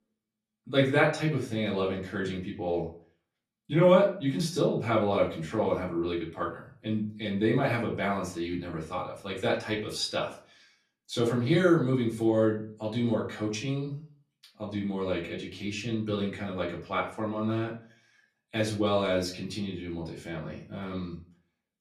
Like that type of thing I love encouraging people. You know what? You can still have a lot of control and have a really good partner. And and they might have a balance that you would never thought of. Like that type of stuff. So, from here moving forward, I'll do more coaching. I'll do more like education, building kind of like a platform on that, as well as continue to do multifamily. Um,